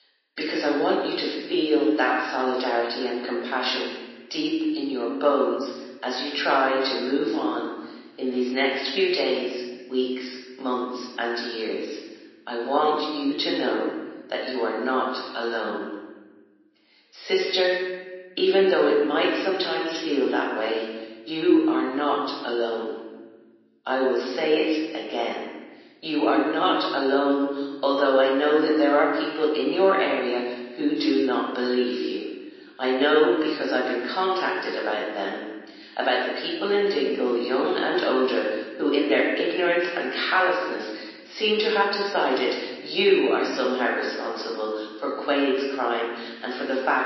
because I want you to feel that solidarity and compassion deep in your bones as you try to move on in these next few days, weeks, months, and years. I want you to know that you are not alone. Sister, even though it might sometimes feel that way, you are not alone. I will say it again. You are not alone, although I know that there are people in your area who do not believe you. I know because I've been contacted about them about the people in dingle young and older who in their ignorance and callousness seem to have decided you are somehow responsible for quade's crime and for the